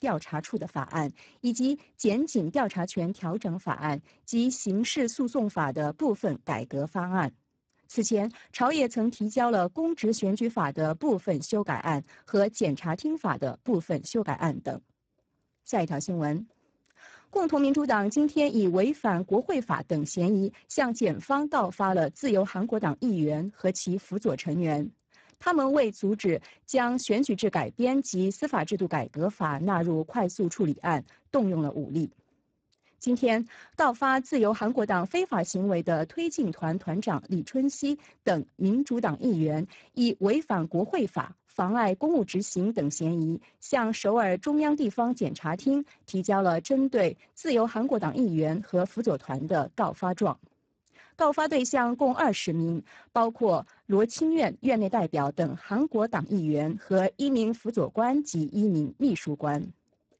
调查处的法案，以及检警调查权调整法案及刑事诉讼法的部分改革方案。此前，朝野曾提交了公职选举法的部分修改案和检察厅法的部分修改案等。下一条新闻。共同民主党今天以违反国会法等嫌疑，向检方告发了自由韩国党议员和其辅佐成员。他们为阻止将选举制改编及司法制度改革法纳入快速处理案，动用了武力。今天，告发自由韩国党非法行为的推进团团长李春熙等民主党议员，以违反国会法、妨碍公务执行等嫌疑，向首尔中央地方检察厅提交了针对自由韩国党议员和辅佐团的告发状。告发对象共二十名，包括罗清苑院,院内代表等韩国党议员和一名辅佐官及一名秘书官。